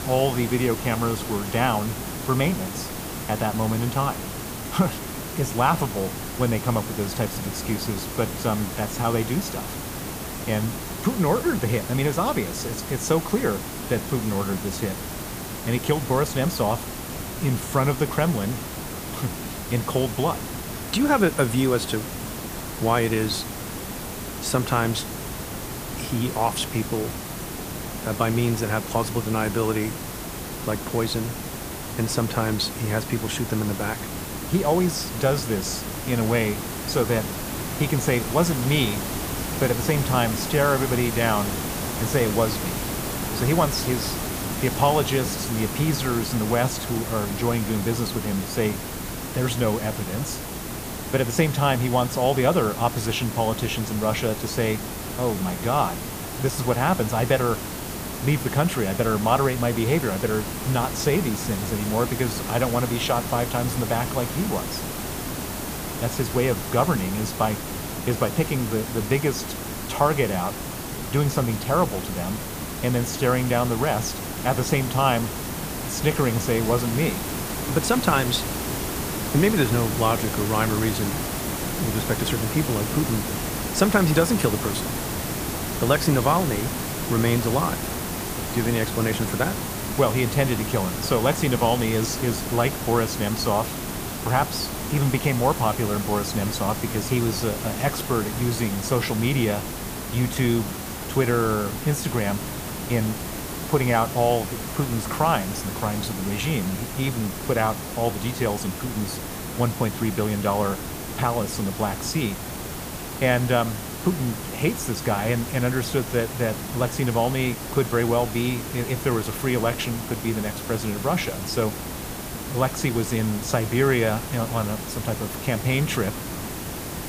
all the video cameras were down. For maintenance at that moment in time, it's laughable when they come up with those types of excuses. But um, that's how they do stuff. And Putin ordered the hit. I mean, it's obvious. It's it's so clear that Putin ordered this hit, and he killed Boris Nemtsov in front of the Kremlin in cold blood. Do you have a, a view as to why it is sometimes he offs people uh, by means that have plausible deniability, like poison? And sometimes he has people shoot them in the back. He always does this in a way so that he can say it wasn't me, but at the same time stare everybody down and say it was me. So he wants his the apologists and the appeasers in the West who are enjoying doing business with him to say there's no evidence. But at the same time, he wants all the other opposition politicians in Russia to say, Oh my God, this is what happens. I better leave the country. I better moderate my behavior. I better not say these things anymore because I don't want to be shot five times in the back like he was. That's his way of governing is by, is by picking the, the biggest target out, doing something terrible to them, and then staring down the rest at the same time, snickering and say, it wasn't me. But sometimes, and maybe there's no logic or rhyme or reason with respect to certain people like Putin, sometimes he doesn't kill the person. Alexei Navalny remains alive. Do you have any explanation for that? Well, he intended to kill him. So, Lexi Navalny is is like Boris Nemtsov, perhaps even became more popular than Boris Nemtsov because he was an expert at using social media, YouTube, Twitter, Instagram, in putting out all the, Putin's crimes and the crimes of the regime, and he, he even put out all the details on Putin's one point three billion dollar palace on the Black Sea, and. Um, putin hates this guy and, and understood that that alexei navalny could very well be, if there was a free election, could be the next president of russia. and so alexei was in siberia on a, some type of campaign trip,